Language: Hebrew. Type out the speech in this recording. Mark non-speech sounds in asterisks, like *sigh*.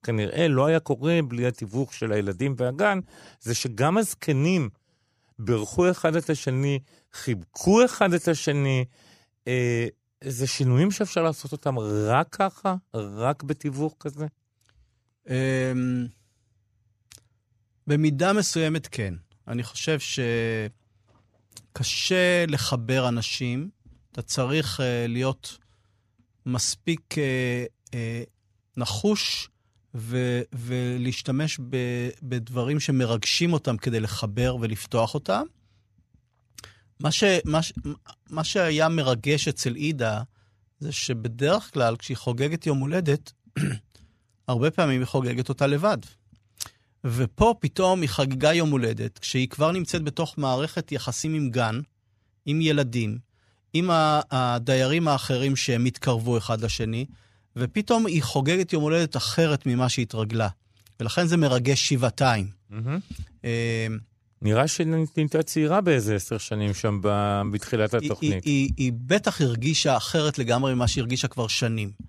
כנראה לא היה קורה בלי התיווך של הילדים והגן, זה שגם הזקנים ברחו אחד את השני, חיבקו אחד את השני. זה שינויים שאפשר לעשות אותם רק ככה? רק בתיווך כזה? *אם*, במידה מסוימת כן. אני חושב שקשה לחבר אנשים. אתה צריך äh, להיות... מספיק אה, אה, נחוש ו- ולהשתמש ב- בדברים שמרגשים אותם כדי לחבר ולפתוח אותם. מה, ש- מה, ש- מה שהיה מרגש אצל עידה זה שבדרך כלל כשהיא חוגגת יום הולדת, *coughs* הרבה פעמים היא חוגגת אותה לבד. ופה פתאום היא חגגה יום הולדת, כשהיא כבר נמצאת בתוך מערכת יחסים עם גן, עם ילדים, עם הדיירים האחרים שהם התקרבו אחד לשני, ופתאום היא חוגגת יום הולדת אחרת ממה שהתרגלה. ולכן זה מרגש שבעתיים. נראה שהיא נתנתה צעירה באיזה עשר שנים שם בתחילת התוכנית. היא בטח הרגישה אחרת לגמרי ממה שהרגישה כבר שנים.